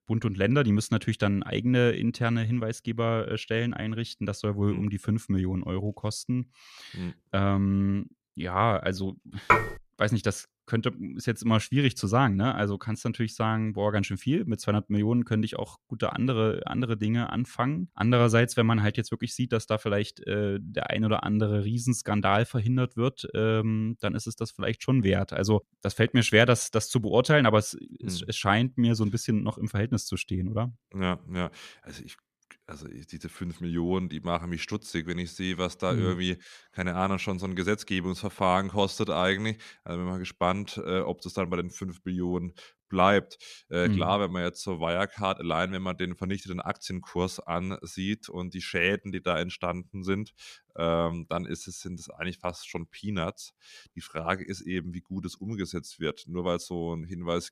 äh, Bund und Länder, die müssen natürlich dann eigene interne Hinweisgeberstellen einrichten. Das soll wohl mhm. um die 5 Millionen Euro kosten. Mhm. Ähm, ja, also. Weiß nicht, das könnte ist jetzt immer schwierig zu sagen. Ne? Also kannst du natürlich sagen, boah, ganz schön viel. Mit 200 Millionen könnte ich auch gute andere, andere Dinge anfangen. Andererseits, wenn man halt jetzt wirklich sieht, dass da vielleicht äh, der ein oder andere Riesenskandal verhindert wird, ähm, dann ist es das vielleicht schon wert. Also, das fällt mir schwer, das, das zu beurteilen, aber es, hm. es, es scheint mir so ein bisschen noch im Verhältnis zu stehen, oder? Ja, ja. Also, ich. Also diese fünf Millionen, die machen mich stutzig, wenn ich sehe, was da Mhm. irgendwie, keine Ahnung, schon so ein Gesetzgebungsverfahren kostet eigentlich. Also bin mal gespannt, äh, ob das dann bei den fünf Millionen bleibt äh, mhm. klar, wenn man jetzt zur so Wirecard allein, wenn man den vernichteten Aktienkurs ansieht und die Schäden, die da entstanden sind, ähm, dann ist es, sind es eigentlich fast schon peanuts. Die Frage ist eben, wie gut es umgesetzt wird. Nur weil so ein